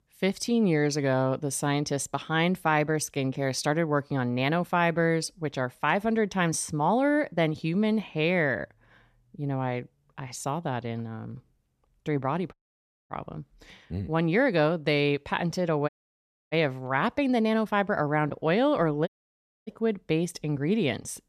15 years ago, the scientists behind fiber skincare started working on nanofibers which are 500 times smaller than human hair. You know, I I saw that in um, Body problem. Mm. One year ago, they patented a way of wrapping the nanofiber around oil or liquid based ingredients.